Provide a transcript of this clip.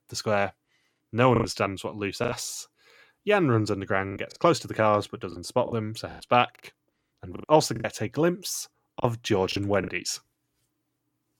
the square. No one understands what Luce asks. Yan runs underground, and gets close to the cars, but doesn't spot them, so heads back. And we also get a glimpse of George and Wendy's.